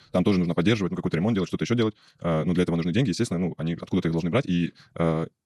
Там тоже нужно поддерживать, ну какой-то ремонт делать, что-то еще делать. Э, ну для этого нужны деньги, естественно. Ну они откуда-то их должны брать и э,